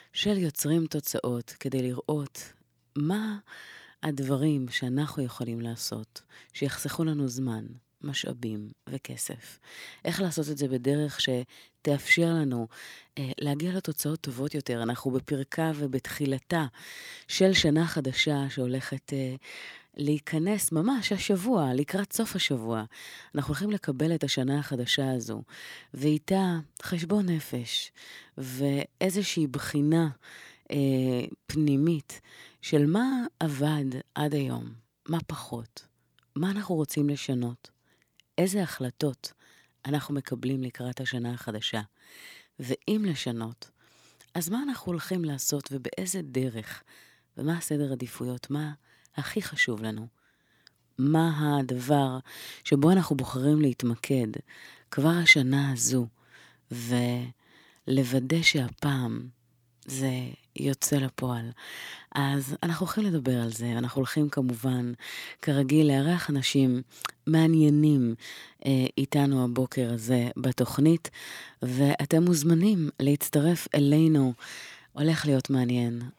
של יוצרים תוצאות כדי לראות מה הדברים שאנחנו יכולים לעשות שיחסכו לנו זמן. משאבים וכסף. איך לעשות את זה בדרך שתאפשר לנו אה, להגיע לתוצאות טובות יותר. אנחנו בפרקה ובתחילתה של שנה חדשה שהולכת אה, להיכנס ממש השבוע, לקראת סוף השבוע. אנחנו הולכים לקבל את השנה החדשה הזו, ואיתה חשבון נפש ואיזושהי בחינה אה, פנימית של מה עבד עד היום, מה פחות, מה אנחנו רוצים לשנות. איזה החלטות אנחנו מקבלים לקראת השנה החדשה? ואם לשנות, אז מה אנחנו הולכים לעשות ובאיזה דרך? ומה הסדר עדיפויות? מה הכי חשוב לנו? מה הדבר שבו אנחנו בוחרים להתמקד כבר השנה הזו ולוודא שהפעם זה יוצא לפועל? אז אנחנו הולכים לדבר על זה, אנחנו הולכים כמובן, כרגיל, לארח אנשים מעניינים איתנו הבוקר הזה בתוכנית, ואתם מוזמנים להצטרף אלינו, הולך להיות מעניין,